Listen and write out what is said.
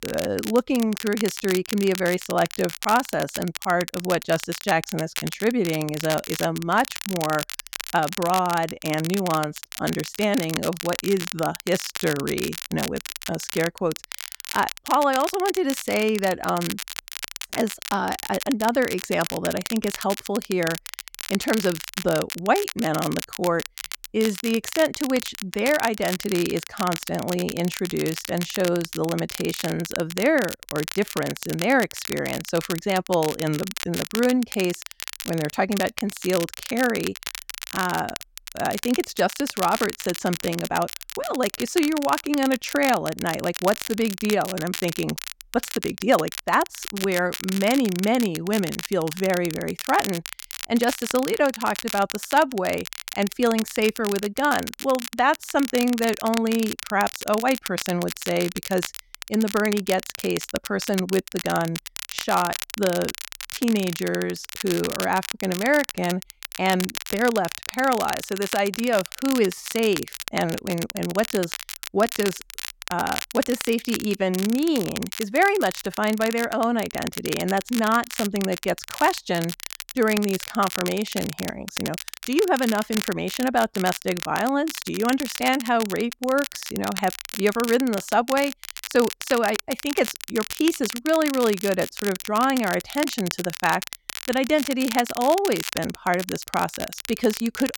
looking through history can be a very selective process. And part of what Justice Jackson is contributing is a, is a much more uh, broad and nuanced understanding of what is the history, you know, with uh, scare quotes. Uh, Paul, I also wanted to say that um, as uh, a- another example that I think is helpful here, in terms of the white men on the court, is the extent to which their identity is constantly introduced and shows the limitations of their or difference in their experience. So, for example, in the in the Bruin case, when they're talking about concealed carry, uh, I think it's Justice Roberts said something about. Well, like, so you're walking on a trail at night. Like, what's the big deal? And I'm thinking, what's the big deal? Like, that's where many, many women feel very, very threatened. And Justice Alito talked about the subway and feeling safer with a gun. Well, that's something that only perhaps a white person would say, because in the Bernie Getz case, the person with the gun shot the teenagers who are African American. And they're left paralyzed. So this idea of who is safe and and what does what does uh, what does safety even mean is very much defined by their own identity, and that's not something that gets questioned during these confirmation hearings. You know, do you have enough information about domestic violence? Do you understand how rape works? You know, have have you ever ridden the subway? So so I I think it's your piece is really really good at sort of drawing our attention to the fact. That identity has always been part of this process because you could